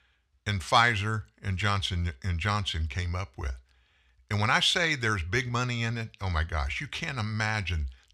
and pfizer and johnson and johnson came up with and when i say there's big money in it oh my gosh you can't imagine